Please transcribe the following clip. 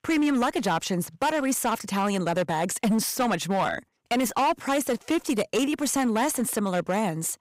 premium luggage options, buttery soft Italian leather bags, and so much more. And is all priced at 50 to 80% less than similar brands.